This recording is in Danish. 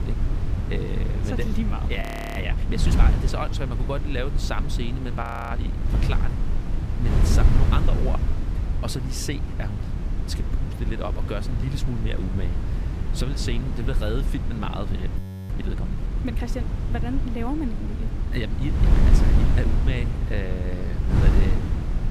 ikke? Øh, men så er det lige meget det, ja, ja. Men jeg synes bare, at det er så åndssvagt Man kunne godt lige lave den samme scene Men bare lige forklare det med, samme, med nogle andre ord Og så lige se, at hun skal puste det lidt op Og gøre sig en lille smule mere umage Så vil scenen, det vil redde filmen meget For mit vedkommende Men Christian, hvordan laver man egentlig ild? Jamen ild, jamen, altså ild er umage øh, hvad hedder det?